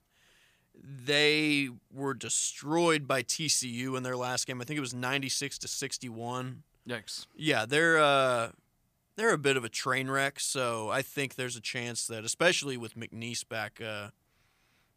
they were destroyed by TCU in their last game. I think it was ninety-six to sixty-one. Yes, yeah, they're uh, they're a bit of a train wreck. So I think there's a chance that, especially with McNeese back uh,